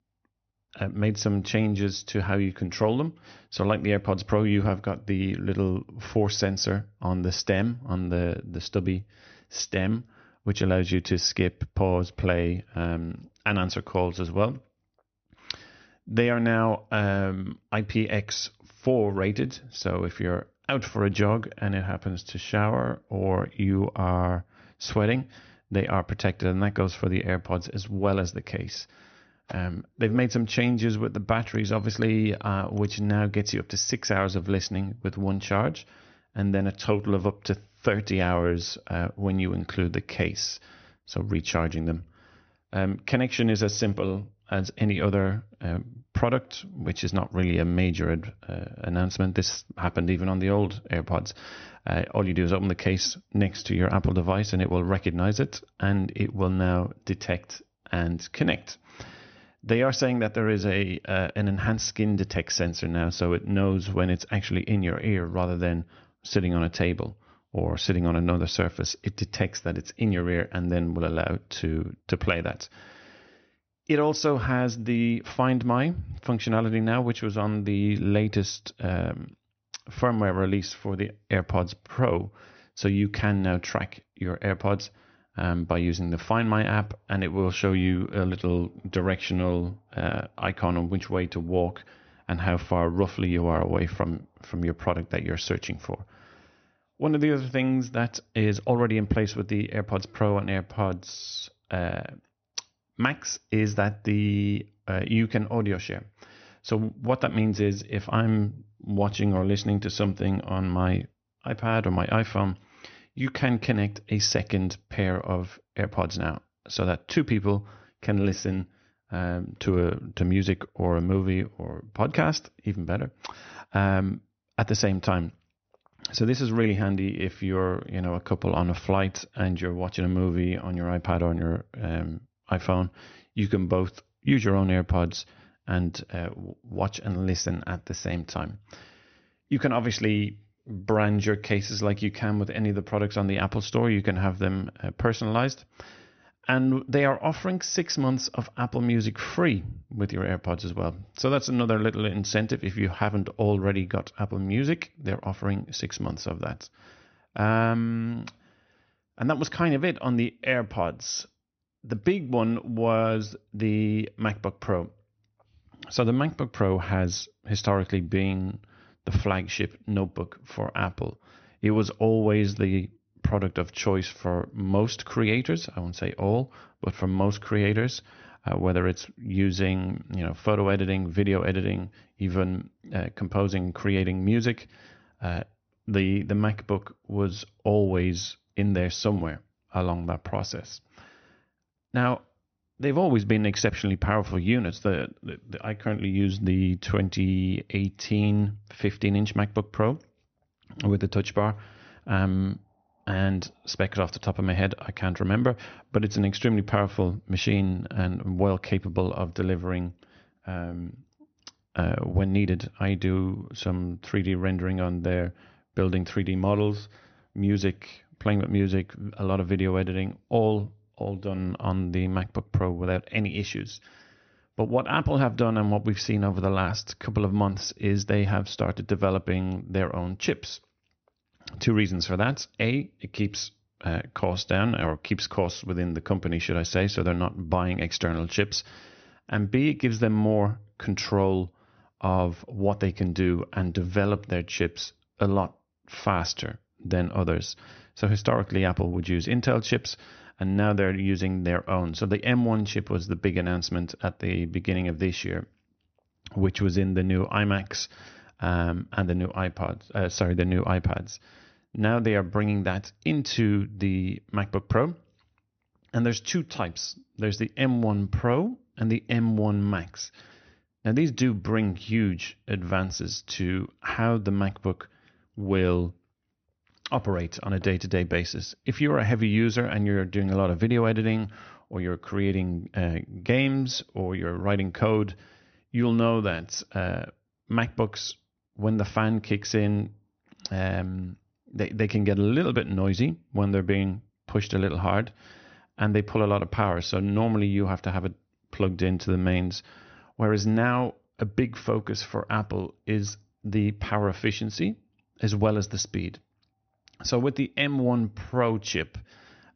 made some changes to how you control them. So, like the AirPods Pro, you have got the little force sensor on the stem, on the, the stubby stem, which allows you to skip, pause, play, um, and answer calls as well. They are now um, IPX4 rated, so if you're out for a jog and it happens to shower or you are sweating they are protected and that goes for the airpods as well as the case um, they've made some changes with the batteries obviously uh, which now gets you up to six hours of listening with one charge and then a total of up to 30 hours uh, when you include the case so recharging them um, connection is as simple as any other uh, product, which is not really a major ad, uh, announcement, this happened even on the old AirPods. Uh, all you do is open the case next to your Apple device, and it will recognize it, and it will now detect and connect. They are saying that there is a uh, an enhanced skin detect sensor now, so it knows when it's actually in your ear rather than sitting on a table or sitting on another surface. It detects that it's in your ear, and then will allow to, to play that. It also has the Find My functionality now, which was on the latest um, firmware release for the AirPods Pro. So you can now track your AirPods um, by using the Find My app, and it will show you a little directional uh, icon on which way to walk and how far roughly you are away from, from your product that you're searching for. One of the other things that is already in place with the AirPods Pro and AirPods. Uh, Max is that the uh, you can audio share. So what that means is, if I'm watching or listening to something on my iPad or my iPhone, you can connect a second pair of AirPods now, so that two people can listen um, to a to music or a movie or podcast, even better, um, at the same time. So this is really handy if you're you know a couple on a flight and you're watching a movie on your iPad or on your um, iPhone, you can both use your own AirPods and uh, watch and listen at the same time. You can obviously brand your cases like you can with any of the products on the Apple Store. You can have them uh, personalized, and they are offering six months of Apple Music free with your AirPods as well. So that's another little incentive if you haven't already got Apple Music. They're offering six months of that, um, and that was kind of it on the AirPods the big one was the macbook pro so the macbook pro has historically been the flagship notebook for apple it was always the product of choice for most creators i won't say all but for most creators uh, whether it's using you know photo editing video editing even uh, composing creating music uh, the, the macbook was always in there somewhere along that process now they've always been exceptionally powerful units that I currently use the 2018 15 inch MacBook pro with the touch bar um, and spec off the top of my head. I can't remember, but it's an extremely powerful machine and well capable of delivering um, uh, when needed. I do some 3d rendering on there, building 3d models, music, playing with music, a lot of video editing, all, all done on the MacBook Pro without any issues. But what Apple have done and what we've seen over the last couple of months is they have started developing their own chips. Two reasons for that A, it keeps uh, costs down or keeps costs within the company, should I say, so they're not buying external chips. And B, it gives them more control of what they can do and develop their chips a lot faster. Than others, so historically Apple would use Intel chips, and now they're using their own. So the M1 chip was the big announcement at the beginning of this year, which was in the new iMacs um, and the new iPods. Uh, sorry, the new iPads. Now they are bringing that into the MacBook Pro, and there's two types. There's the M1 Pro and the M1 Max. Now these do bring huge advances to how the MacBook will. Operate on a day to day basis. If you're a heavy user and you're doing a lot of video editing or you're creating uh, games or you're writing code, you'll know that uh, MacBooks, when the fan kicks in, um, they, they can get a little bit noisy when they're being pushed a little hard and they pull a lot of power. So normally you have to have it plugged into the mains. Whereas now, a big focus for Apple is the power efficiency as well as the speed. So, with the M1 Pro chip, uh,